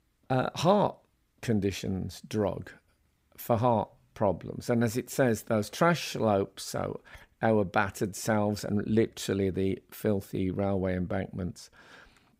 a heart condition's drug for heart problems and as it says those trash slopes so our battered selves and literally the filthy railway embankments